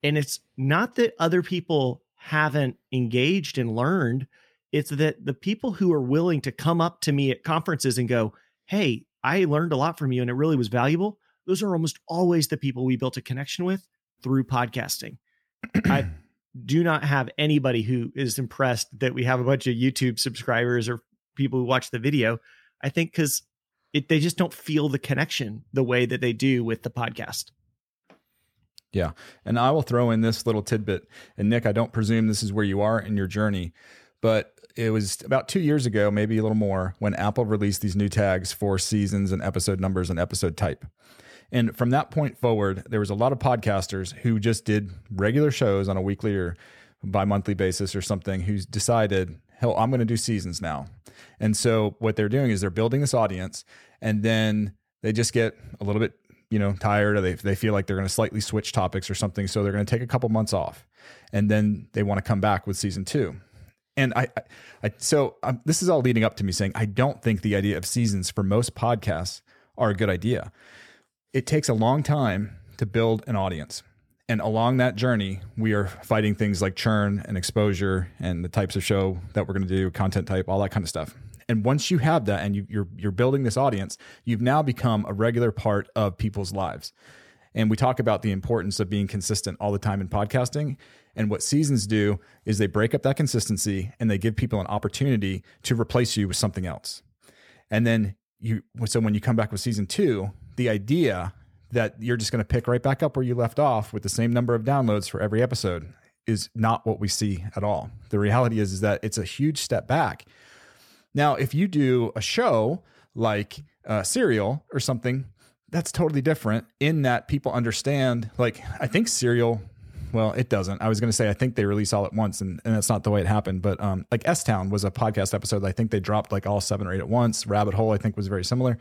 And it's not that other people haven't engaged and learned, it's that the people who are willing to come up to me at conferences and go, Hey, I learned a lot from you and it really was valuable. Those are almost always the people we built a connection with through podcasting. I do not have anybody who is impressed that we have a bunch of YouTube subscribers or people who watch the video. I think because they just don't feel the connection the way that they do with the podcast. Yeah. And I will throw in this little tidbit. And Nick, I don't presume this is where you are in your journey but it was about two years ago maybe a little more when apple released these new tags for seasons and episode numbers and episode type and from that point forward there was a lot of podcasters who just did regular shows on a weekly or bi-monthly basis or something who's decided hell i'm going to do seasons now and so what they're doing is they're building this audience and then they just get a little bit you know tired or they, they feel like they're going to slightly switch topics or something so they're going to take a couple months off and then they want to come back with season two and I, I, I so I'm, this is all leading up to me saying I don't think the idea of seasons for most podcasts are a good idea. It takes a long time to build an audience, and along that journey, we are fighting things like churn and exposure and the types of show that we're going to do, content type, all that kind of stuff. And once you have that, and you, you're you're building this audience, you've now become a regular part of people's lives. And we talk about the importance of being consistent all the time in podcasting. And what seasons do is they break up that consistency and they give people an opportunity to replace you with something else. And then you, so when you come back with season two, the idea that you're just going to pick right back up where you left off with the same number of downloads for every episode is not what we see at all. The reality is is that it's a huge step back. Now, if you do a show like uh, Serial or something, that's totally different. In that people understand, like I think Serial. Well, it doesn't. I was going to say I think they release all at once, and, and that's not the way it happened. But um, like S Town was a podcast episode. That I think they dropped like all seven or eight at once. Rabbit Hole, I think, was very similar.